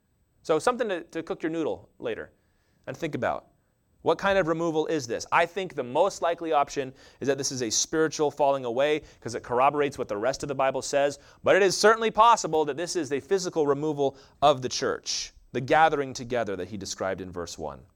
So, something to, to cook your noodle later and think about. What kind of removal is this? I think the most likely option is that this is a spiritual falling away because it corroborates what the rest of the Bible says. But it is certainly possible that this is a physical removal of the church, the gathering together that he described in verse 1.